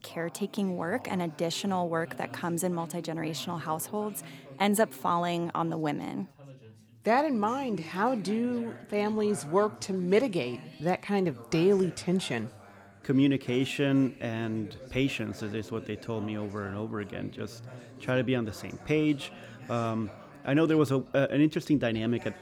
caretaking work and additional work that comes in multi generational households ends up falling on the women. That in mind, how do families work to mitigate that kind of daily tension? Communication and patience is what they told me over and over again. Just try to be on the same page. Um, I know there was a, a, an interesting dynamic at